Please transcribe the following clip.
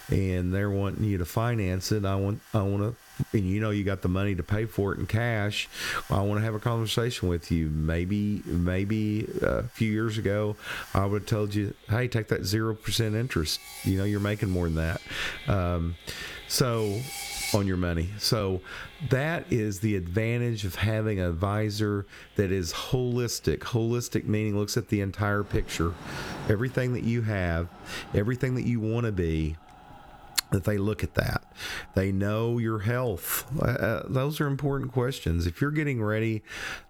and they're wanting you to finance it, I want, I want to, and you know you got the money to pay for it in cash. Well, I want to have a conversation with you. Maybe, maybe a few years ago, I would have told you, "Hey, take that zero percent interest. You know, you're making more than that." Um, so on your money. So that is the advantage of having a advisor that is holistic. Holistic meaning looks at the entire picture, everything that you have, everything that you want to be that they look at that. They know your health. Uh, those are important questions. If you're getting ready